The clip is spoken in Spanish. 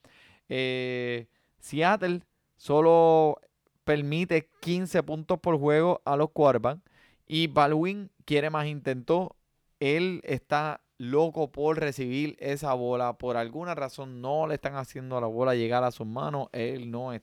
Eh, Seattle solo permite 15 puntos por juego a los quarterbacks. Y Baldwin quiere más intentos. Él está loco por recibir esa bola. Por alguna razón no le están haciendo la bola llegar a sus manos. Él no